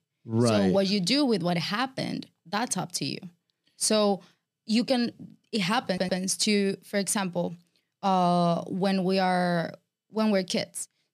Right. So what you do with what happened, that's up to you. So you can. It happens to, for example, uh, when we are when we're kids.